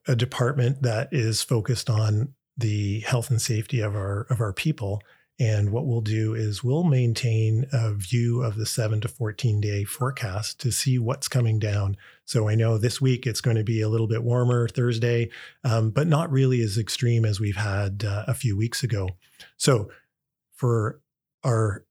a department that is focused on the health and safety of our of our people and what we'll do is we'll maintain a view of the seven to 14 day forecast to see what's coming down so i know this week it's going to be a little bit warmer thursday um, but not really as extreme as we've had uh, a few weeks ago so for our